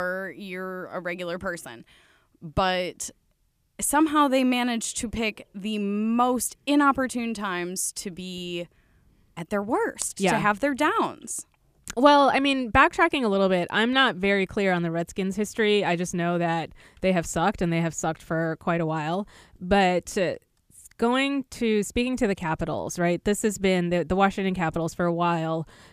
you're a regular person. But somehow they manage to pick the most inopportune times to be at their worst, yeah. to have their downs. Well, I mean, backtracking a little bit, I'm not very clear on the Redskins' history. I just know that they have sucked and they have sucked for quite a while. But uh, going to speaking to the Capitals, right? This has been the, the Washington Capitals for a while.